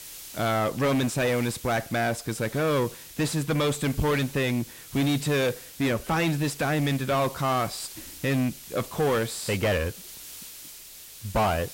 uh roman Sionis black mask is like oh this is the most important thing we need to you know find this diamond at all cost and of course they get it but